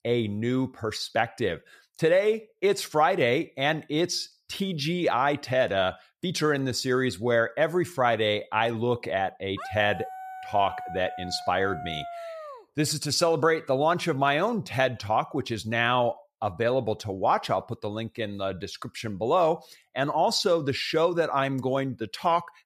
a new perspective. Today, it's Friday, and it's TGI TED, a feature in the series where every Friday I look at a TED talk that inspired me. This is to celebrate the launch of my own TED talk, which is now available to watch. I'll put the link in the description below. And also the show that I'm going to talk